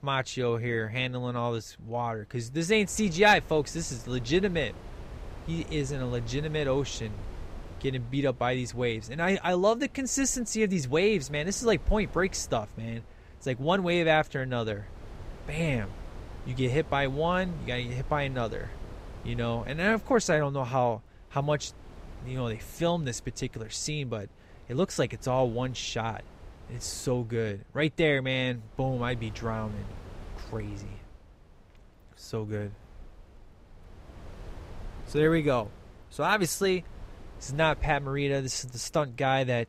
Macchio here handling all this water because this ain't CGI, folks. This is legitimate. He is in a legitimate ocean, getting beat up by these waves. And I, I love the consistency of these waves, man. This is like Point Break stuff, man. It's like one wave after another. Bam, you get hit by one, you got to get hit by another, you know. And then of course, I don't know how how much you know they filmed this particular scene, but it looks like it's all one shot it's so good right there man boom i'd be drowning crazy so good so there we go so obviously this is not pat marita this is the stunt guy that